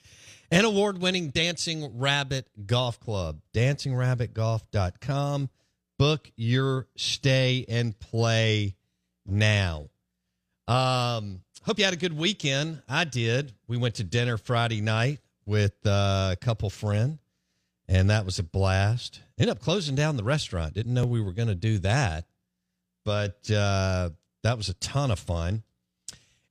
and award winning Dancing Rabbit Golf Club. DancingRabbitGolf.com. Book your stay and play now. Um, hope you had a good weekend. I did. We went to dinner Friday night with uh, a couple friend and that was a blast. Ended up closing down the restaurant. Didn't know we were going to do that, but uh that was a ton of fun.